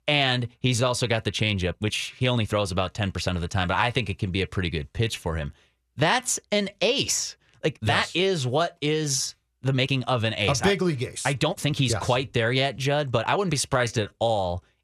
And he's also got the changeup, which he only throws about ten percent of the time. But I think it can be a pretty good pitch for him. That's an ace. Like that yes. is what is the making of an ace. A big league ace. I, I don't think he's yes. quite there yet, Judd. But I wouldn't be surprised at all